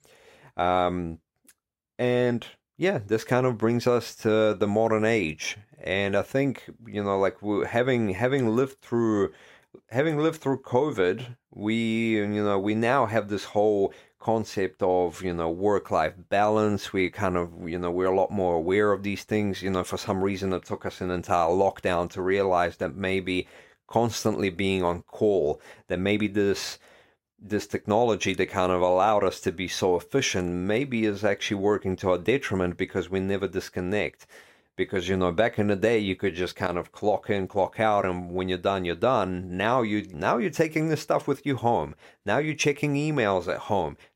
Um and yeah, this kind of brings us to the modern age. And I think, you know, like we having having lived through Having lived through covid we you know we now have this whole concept of you know work life balance we kind of you know we're a lot more aware of these things you know for some reason it took us an entire lockdown to realize that maybe constantly being on call that maybe this this technology that kind of allowed us to be so efficient maybe is actually working to our detriment because we never disconnect because you know, back in the day you could just kind of clock in, clock out, and when you're done, you're done. Now you now you're taking this stuff with you home. Now you're checking emails at home.